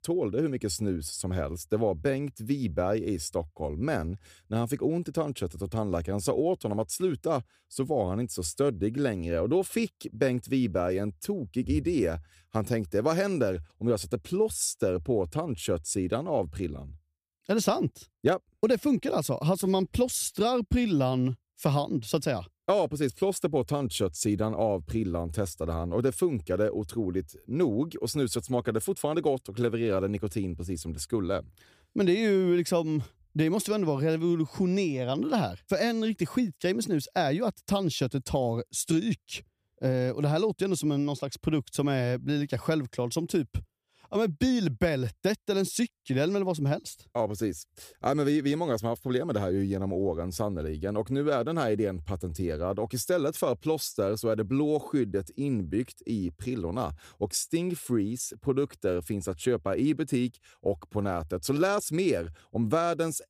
tålde hur mycket snus som helst, det var Bengt Wiberg i Stockholm. Men när han fick ont i tandköttet och tandläkaren sa åt honom att sluta, så var han inte så stöddig längre. och Då fick Bengt Wiberg en tokig idé. Han tänkte, vad händer om jag sätter plåster på tandköttssidan av prillan? Är det sant? Ja. Och det funkar alltså. alltså? Man plåstrar prillan för hand, så att säga? Ja, precis. Plåster på tandköttssidan av prillan testade han och det funkade otroligt nog. Och Snuset smakade fortfarande gott och levererade nikotin precis som det skulle. Men det är ju... liksom... Det måste ju ändå vara revolutionerande det här. För en riktig skitgrej med snus är ju att tandköttet tar stryk. Eh, och Det här låter ju ändå som en någon slags produkt som är, blir lika självklar som typ Ja, bilbältet eller en cykel eller vad som helst. Ja, precis. Ja, men vi, vi är många som har haft problem med det här ju genom åren sannoligen. Och Nu är den här idén patenterad och istället för plåster så är det blå skyddet inbyggt i prillorna. Och Stingfrees produkter finns att köpa i butik och på nätet. Så läs mer om världens